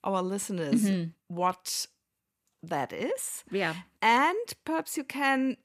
our listeners, mm-hmm. what that is. Yeah. And perhaps you can